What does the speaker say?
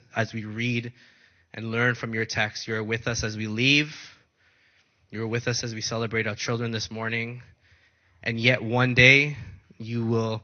as we read and learn from your text you are with us as we leave you're with us as we celebrate our children this morning, and yet one day you will